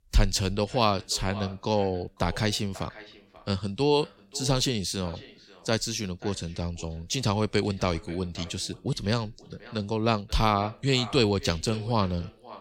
坦诚的话才能够打开心房。嗯，很多智商心理师哦，在咨询的过程当中，经常会被问到一个问题，就是我怎么样能够让他愿意对我讲真话呢